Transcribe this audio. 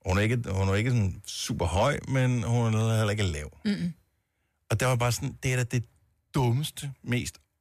hun er ikke, hun er ikke sådan super høj, men hun er heller ikke lav. Mm. Og det var bare sådan, det er da det dummeste, mest